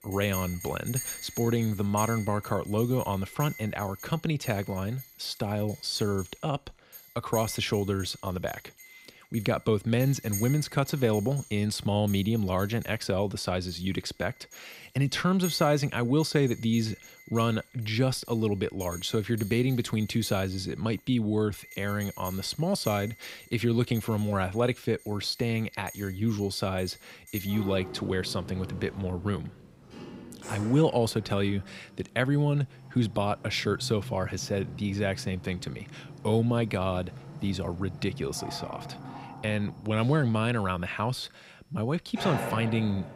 rayon blend, sporting the modern bar cart logo on the front and our company tagline, style served up, across the shoulders on the back. We've got both men's and women's cuts available in small, medium, large, and XL, the sizes you'd expect. And in terms of sizing, I will say that these run just a little bit large. So if you're debating between two sizes, it might be worth airing on the small side if you're looking for a more athletic fit or staying at your usual size if you like to wear something with a bit more room. I will also tell you that everyone who's bought a shirt so far has said the exact same thing to me Oh my God, these are ridiculously soft. And when I'm wearing mine around the house, my wife keeps on finding